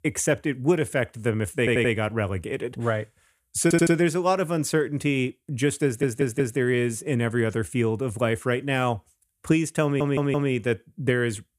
except it would affect them if they got relegated. Right. So, there's a lot of uncertainty, just as there is in every other field of life right now. Please tell me that there is